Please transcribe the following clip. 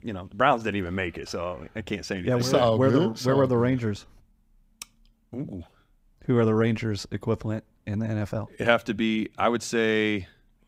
you know the Browns didn't even make it, so I can't say anything. Yeah, where so, uh, were the, so, the Rangers? Ooh. Who are the Rangers equivalent in the NFL? It have to be. I would say